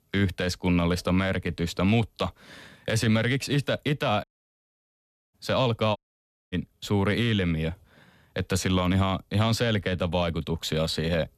yhteiskunnallista merkitystä, mutta esimerkiksi Itä-Euroopassa se alkaa niin suuri ilmiö, että sillä on ihan, ihan selkeitä vaikutuksia